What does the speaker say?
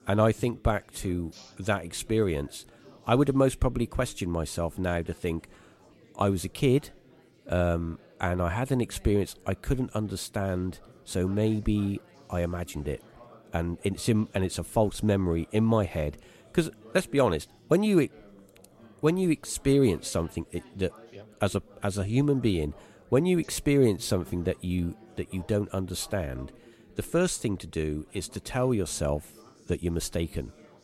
and I think back to that experience. I would have most probably questioned myself now to think I was a kid um, and I had an experience I couldn't understand. So maybe I imagined it, and it's in, and it's a false memory in my head. Because let's be honest, when you when you experience something that, that yeah. as a as a human being, when you experience something that you that you don't understand, the first thing to do is to tell yourself that you're mistaken,